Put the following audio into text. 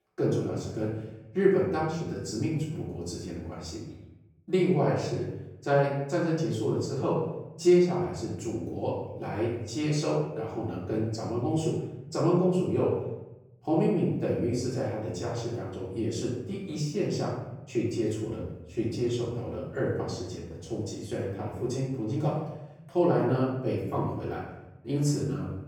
更重要是跟日本当时的殖民母国之间的关系。另外是在战争结束了之后，接下来是祖国来接收，然后呢，跟长官公署，长官公署又。彭明敏等于是在他的家世当中，也是第一线上去接触了、去接受到了“二二八”事件的冲击。虽然他的父亲彭金高后来呢被放了回来，因此呢